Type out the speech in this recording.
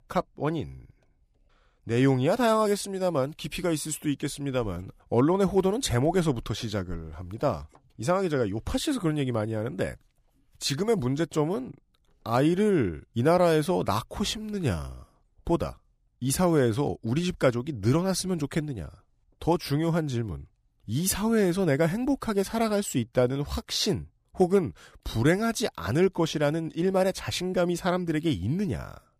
원인 내용이야 다양하겠습니다만 깊이가 있을 수도 있겠습니다만 언론의 호도는 제목에서부터 시작을 합니다 이상하게 제가 요파시에서 그런 얘기 많이 하는데 지금의 문제점은 아이를 이 나라에서 낳고 싶느냐 보다 이 사회에서 우리 집 가족이 늘어났으면 좋겠느냐 더 중요한 질문 이 사회에서 내가 행복하게 살아갈 수 있다는 확신 혹은 불행하지 않을 것이라는 일만의 자신감이 사람들에게